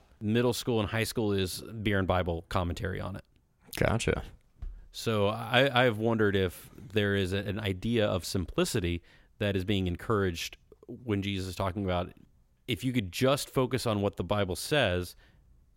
middle school and high school is beer and bible commentary on it gotcha so i i have wondered if there is an idea of simplicity that is being encouraged when Jesus is talking about, it, if you could just focus on what the Bible says,